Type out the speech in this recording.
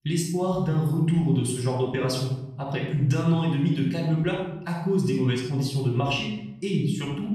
L'espoir d'un retour de ce genre d'opération, après plus d'un an et demi de calme plat à cause des mauvaises conditions de marché et, surtout,